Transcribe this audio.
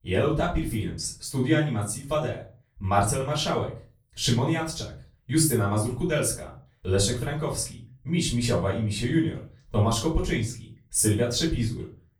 Yellow Tapir Films, studio animacji 2D Marcel Marszałek Szymon Jadczak Justyna Mazur-Kudelska Leszek Frankowski Miś Misiowa i Misie Junior Tomasz Kopoczyński Sylwia Trzepizur